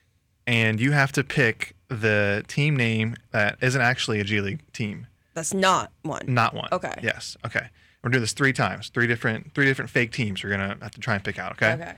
and you have to pick the team name that isn't actually a G League team. That's not one. Not one. Okay. Yes. Okay. We're going to do this 3 times, 3 different 3 different fake teams we're going to have to try and pick out, okay? Okay.